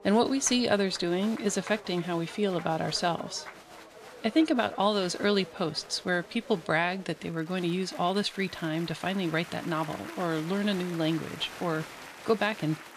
And what we see others doing is affecting how we feel about ourselves. I think about all those early posts where people bragged that they were going to use all this free time to finally write that novel or learn a new language or go back and